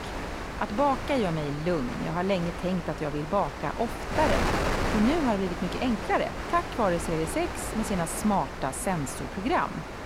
Att baka gör mig lugn. Jag har länge tänkt att jag vill baka oftare. Och nu har det blivit mycket enklare, tack vare Serie 6 med sina smarta sensorprogram.